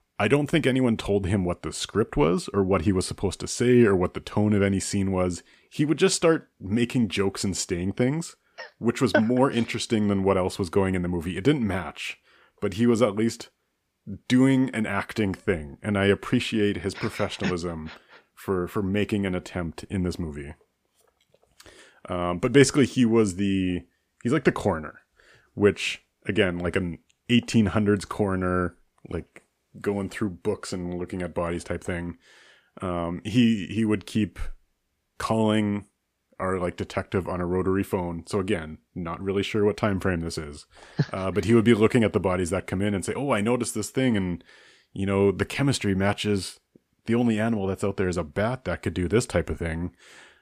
I don't think anyone told him what the script was or what he was supposed to say or what the tone of any scene was. He would just start making jokes and saying things, which was more interesting than what else was going in the movie. It didn't match. But he was at least doing an acting thing, and I appreciate his professionalism for, for making an attempt in this movie. Um, but basically, he was the he's like the coroner, which again, like an eighteen hundreds coroner, like going through books and looking at bodies type thing. Um, he he would keep calling. Are like detective on a rotary phone. So again, not really sure what time frame this is, uh, but he would be looking at the bodies that come in and say, "Oh, I noticed this thing, and you know the chemistry matches." The only animal that's out there is a bat that could do this type of thing.